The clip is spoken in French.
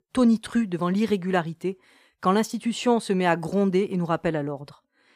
tonitruent devant l'irrégularité, quand l'institution se met à gronder et nous rappelle à l'ordre.